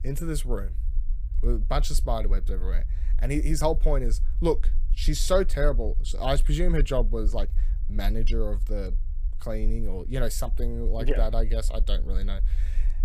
into this room with a bunch of spider webs everywhere, and he, his whole point is, look, she's so terrible. So I presume her job was like manager of the Cleaning or you know something like yeah. that. I guess I don't really know.